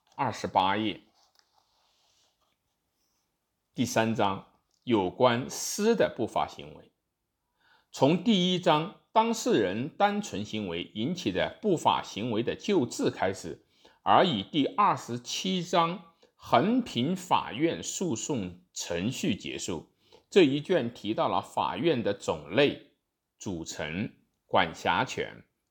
二十八页。第三章有关私的不法行为，从第一章当事人单纯行为引起的不法行为的救治开始，而以第二十七章横平法院诉讼程序结束。这一卷提到了法院的种类、组成、管辖权